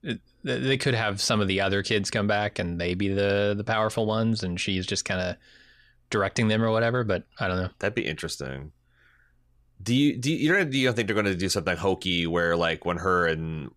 they could have some of the other kids come back and maybe the the powerful ones, and she's just kind of directing them or whatever. But I don't know. That'd be interesting. Do you do you, do you think they're going to do something hokey where like when her and